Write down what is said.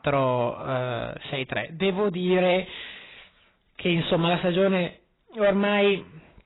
6-3, devo dire che insomma la stagione ormai,